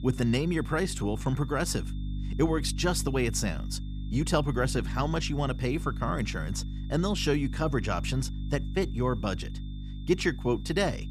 with the Name Your Price tool from Progressive. It works just the way it sounds. You tell Progressive how much you want to pay for car insurance, and they'll show you coverage options that fit your budget. Get your quote today